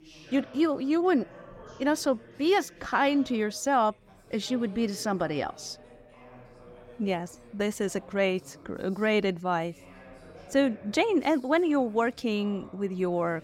You, you, you wouldn't, you know, so be as kind to yourself as you would be to somebody else. Yes, this is a great, great advice. So, Jane, and when you're working with your